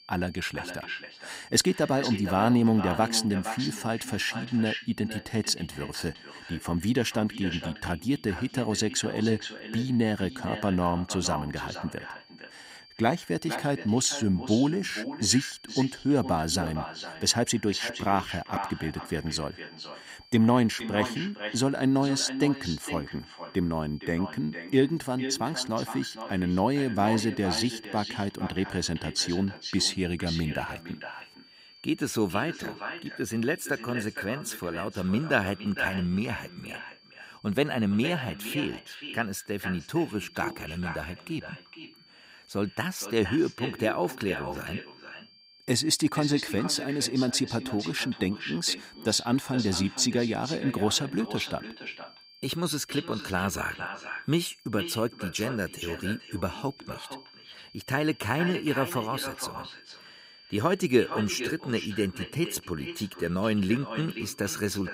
aller Geschlechter. Es geht dabei um die Wahrnehmung der wachsenden Vielfalt verschiedener Identitätsentwürfe, die vom Widerstand gegen die tradierte heterosexuelle binäre Körpernorm zusammengehalten wird. Gleichwertigkeit muss symbolisch, sicht und hörbar sein, weshalb sie durch Sprache abgebildet werden soll. Dem neuen Sprechen soll ein neues Denken folgen, dem neuen Denken irgendwann zwangsläufig eine neue Weise der Sichtbarkeit und Repräsentation bisheriger Minderheiten. Geht es so weiter, gibt es in letzter Konsequenz vor lauter Minderheiten keine Mehrheit mehr. Und wenn eine Mehrheit fehlt, kann es definitorisch gar keine Minderheit geben. Soll das der Höhepunkt der Aufklärung sein? Es ist die Konsequenz eines emanzipatorischen Denkens, das Anfang der 70er Jahre in großer Blüte stand. Ich muss es klipp und klar sagen: Mich überzeugt die Gender-Theorie überhaupt nicht. Ich teile keine ihrer Voraussetzungen. Die heutige umstrittene Identitätspolitik der neuen Linken ist das